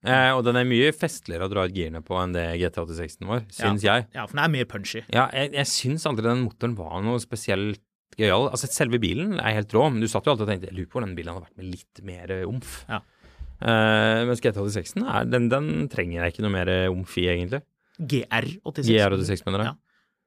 Uh, og den er mye festligere å dra ut girene på enn det GT86-en var, syns jeg. Ja, ja, for den er mye punchy. Ja, Jeg, jeg syns aldri den motoren var noe spesielt gøyal. Altså, selve bilen er helt rå, men du satt jo alltid og tenkte Jeg lurer på hvor den bilen hadde vært med litt mer umf. Ja. Uh, mens GT86-en, den, den trenger jeg ikke noe mer umf i, egentlig. GR86? Ja. ja.